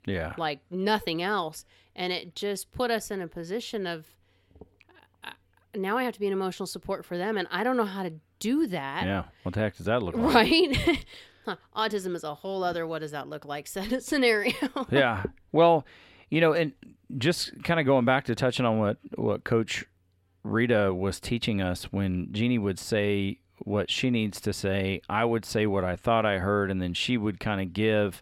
Yeah. Like nothing else. And it just put us in a position of uh, now I have to be an emotional support for them, and I don't know how to. Do that? Yeah. What the heck does that look like? Right. Autism is a whole other. What does that look like? Scenario. yeah. Well, you know, and just kind of going back to touching on what what Coach Rita was teaching us when Jeannie would say what she needs to say, I would say what I thought I heard, and then she would kind of give